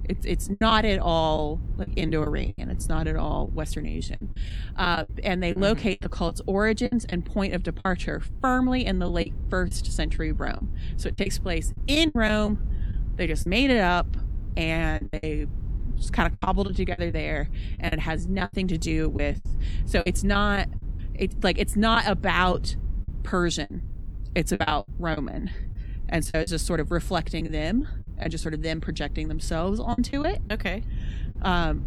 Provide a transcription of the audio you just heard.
it's, it's not at all like Indo Iranian. It's not at all Western Asian. Uh, and they locate mm-hmm. the cult's origins and point of departure firmly in the late first century Rome. So it takes place in Rome. They just made it up and they just kind of cobbled it together there. And it has nothing to do with. So it's not, it's like, it's not about Persian. It's about Roman. And so it's just sort of reflecting them and just sort of them projecting themselves onto it okay um